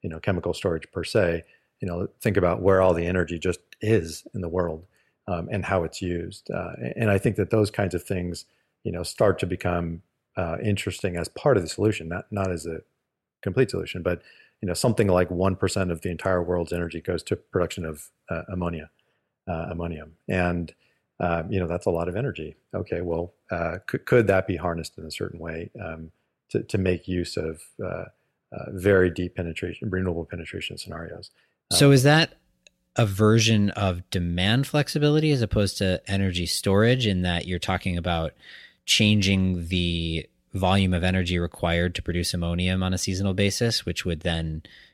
you know, chemical storage per se. You know, think about where all the energy just is in the world, um, and how it's used. Uh, and I think that those kinds of things, you know, start to become uh, interesting as part of the solution, not not as a complete solution, but you know, something like one percent of the entire world's energy goes to production of uh, ammonia, uh, ammonium, and uh, you know, that's a lot of energy. Okay, well, uh, c- could that be harnessed in a certain way? Um, to, to make use of uh, uh, very deep penetration renewable penetration scenarios um, so is that a version of demand flexibility as opposed to energy storage in that you're talking about changing the volume of energy required to produce ammonium on a seasonal basis which would then